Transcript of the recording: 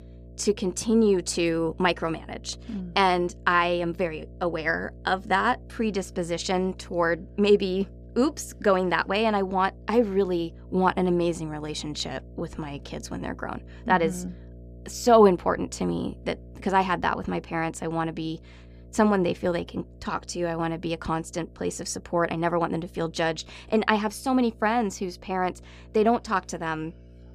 to continue to micromanage. Mm. And I am very aware of that predisposition toward maybe oops going that way and I want I really want an amazing relationship with my kids when they're grown. That mm. is so important to me that because I had that with my parents I want to be someone they feel they can talk to. I want to be a constant place of support. I never want them to feel judged. And I have so many friends whose parents they don't talk to them